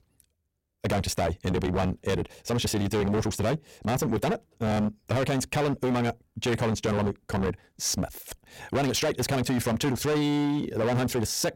are going to stay and there'll be one added. Someone's just said, Are you doing immortals today? Martin, we've done it. Um, the Hurricanes, Cullen, Umanga, Jerry Collins, Jonah Lomu, Conrad Smith. Running it straight is coming to you from two to three. They'll run home three to